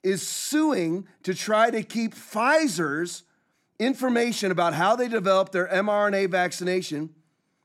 is suing to try to keep Pfizer's information about how they developed their mRNA vaccination